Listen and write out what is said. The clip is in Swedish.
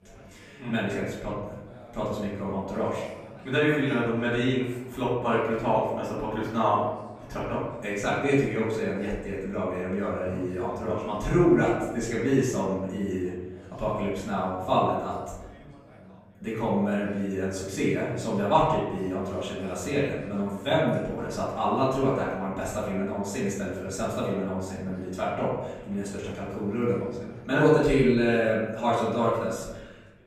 Mm. Men vi ska inte prata pratar så mycket om entourage. Men där är skillnaden att Medin floppar brutalt med Apocalypse Now i tvärtom. Exakt, det tycker jag också är en jätte, jättebra grej de gör där mm. i Antourage. Man tror att det ska bli som i Apocalypse Now-fallet, att det kommer bli en succé som det har varit typ i Antourage genom hela serien, men de vänder på det så att alla tror att det här kommer att vara den bästa filmen någonsin istället för den sämsta filmen någonsin, men det blir tvärtom. Det blir den största kalkonrullen någonsin. Men mm. åter till uh, Hearts of Darkness.